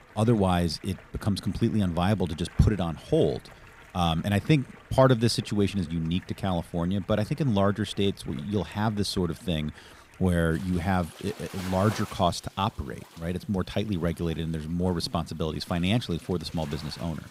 otherwise it becomes completely unviable to just put it on hold. Um, and I think part of this situation is unique to California, but I think in larger states where you'll have this sort of thing, where you have a larger costs to operate. Right? It's more tightly regulated, and there's more responsibilities financially for the small business owner.